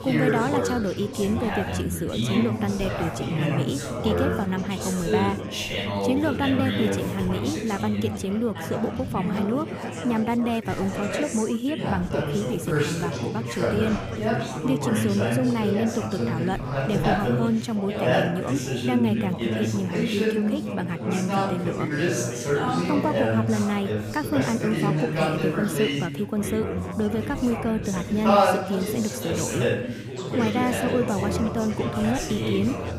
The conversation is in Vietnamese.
Cùng với đó là trao đổi ý kiến về việc chỉnh sửa chiến lược răn đe tùy chỉnh Hàn Mỹ ký kết vào năm 2013. Chiến lược răn đe tùy chỉnh Hàn Mỹ là văn kiện chiến lược giữa Bộ Quốc phòng hai nước nhằm răn đe và ứng phó trước mối uy hiếp bằng vũ khí hủy diệt hàng loạt của Bắc Triều Tiên. Việc chỉnh sửa nội dung này liên tục được thảo luận để phù hợp hơn trong bối cảnh Bình Nhưỡng đang ngày càng thực hiện nhiều hành vi khiêu khích bằng hạt nhân và tên lửa. Thông qua cuộc họp lần này, các phương án ứng phó cụ thể về quân sự và phi quân sự đối với các nguy cơ từ hạt nhân dự kiến sẽ được sửa đổi. Ngoài ra, Seoul và Washington cũng thống nhất ý kiến